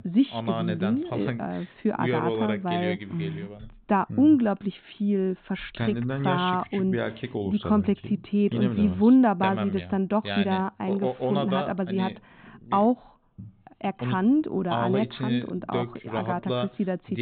sich gewiesen äh, für Agatha, weil mhm. da unglaublich viel verstrickt war und die Komplexität und wie wunderbar sie das dann doch wieder eingefunden hat. Aber sie hat auch Erkannt oder anerkannt und auch Agatha Christie da